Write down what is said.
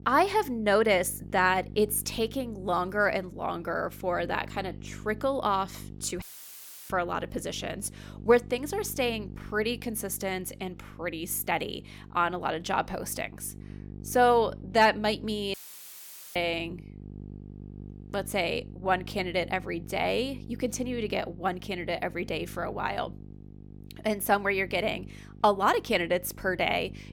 I have noticed that it's taking longer and longer for that kind of trickle off to for a lot of positions where things are staying pretty consistent and pretty steady on a lot of job postings. So, that might mean getting, let's say, one candidate every day, you continue to get one candidate every day for a while. And somewhere you're getting a lot of candidates per day,